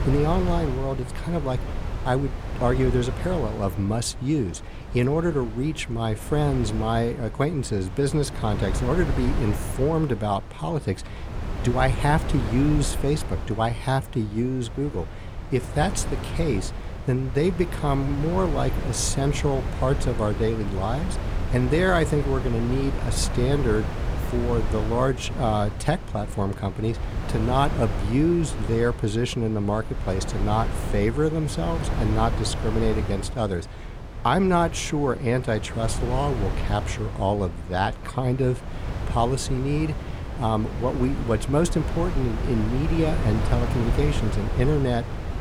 In the online world, it's kind of like I would argue there's a parallel of must use in order to reach my friends, my acquaintances, business contacts, in order to be informed about politics. Do I have to use Facebook? Do I have to use Google? If that's the case, then they've become more like essential parts of our daily lives. And there I think we're going to need a standard for the large uh, tech platform companies to not abuse their position in the marketplace, to not favor themselves and not discriminate against others. I'm not sure antitrust law will capture all of that kind of policy need. Um, what we what's most important in, in media and telecommunications and internet